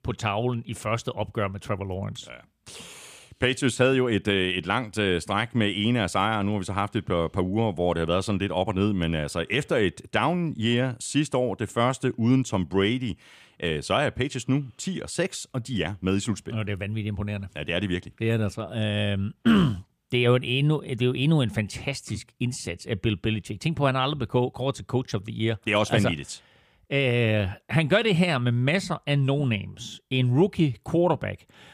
på tavlen i første opgør med Trevor Lawrence. Ja. Patriots havde jo et, et langt stræk med en af sejre, og nu har vi så haft et par, par uger, hvor det har været sådan lidt op og ned. Men altså, efter et down year sidste år, det første uden Tom Brady, så er Patriots nu 10 og 6, og de er med i slutspillet. Og det er vanvittigt imponerende. Ja, det er det virkelig. Det er altså. Det, øh, det, er jo en endnu, det er jo endnu en fantastisk indsats af Bill Belichick. Tænk på, at han aldrig blev til coach of the year. Det er også vanvittigt. Altså Uh, han gør det her med masser af no-names. En rookie quarterback.